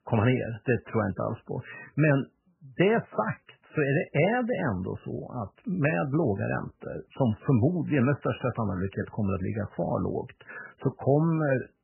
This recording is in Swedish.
komma ner. Det tror jag inte alls på. Men det sagt så är det, är det ändå så att med låga räntor som förmodligen med största kommer att ligga kvar lågt så kommer